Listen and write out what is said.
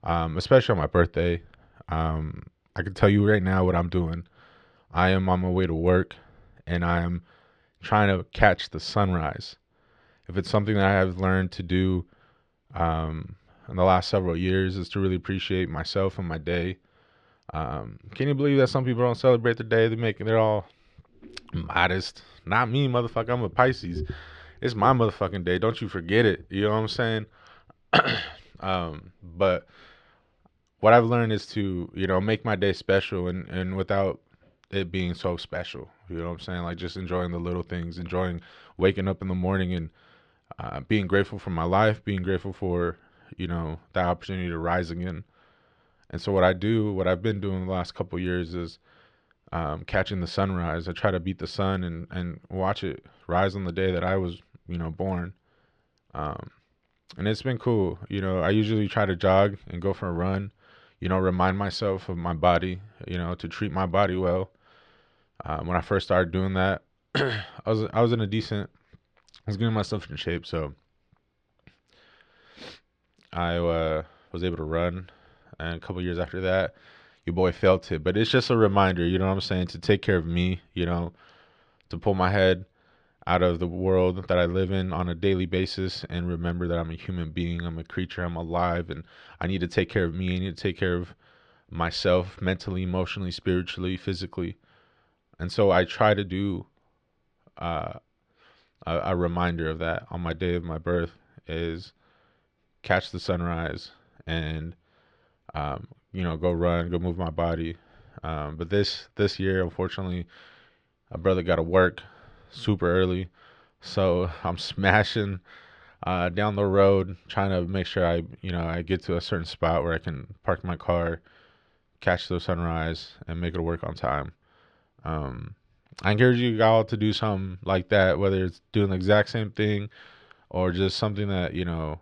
um, especially on my birthday. Um, I can tell you right now what I'm doing. I am on my way to work and I am trying to catch the sunrise. If it's something that I have learned to do um in the last several years is to really appreciate myself and my day. Um, can you believe that some people don't celebrate the day? They make they're all modest. Not me, motherfucker. I'm a Pisces. It's my motherfucking day. Don't you forget it. You know what I'm saying? um, but what I've learned is to you know make my day special and, and without it being so special you know what I'm saying like just enjoying the little things enjoying waking up in the morning and uh, being grateful for my life being grateful for you know that opportunity to rise again and so what I do what I've been doing the last couple of years is um, catching the sunrise I try to beat the sun and, and watch it rise on the day that I was you know born um, and it's been cool you know I usually try to jog and go for a run. You know, remind myself of my body. You know, to treat my body well. Uh, when I first started doing that, I was I was in a decent. I was getting myself in shape, so I uh, was able to run. And a couple years after that, your boy felt it. But it's just a reminder. You know what I'm saying? To take care of me. You know, to pull my head out of the world that I live in on a daily basis and remember that I'm a human being, I'm a creature, I'm alive and I need to take care of me, I need to take care of myself, mentally, emotionally, spiritually, physically. And so I try to do uh, a, a reminder of that on my day of my birth is catch the sunrise and um, you know, go run, go move my body. Um, but this this year, unfortunately, a brother got to work super early. So, I'm smashing uh down the road trying to make sure I, you know, I get to a certain spot where I can park my car, catch the sunrise and make it work on time. Um I encourage you all to do something like that, whether it's doing the exact same thing or just something that, you know,